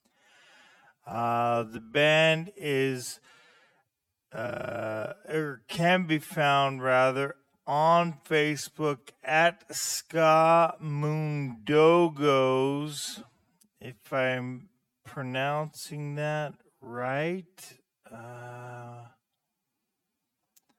uh, the band is uh, or can be found rather on facebook at Ska Moondogos, if i'm pronouncing that right uh,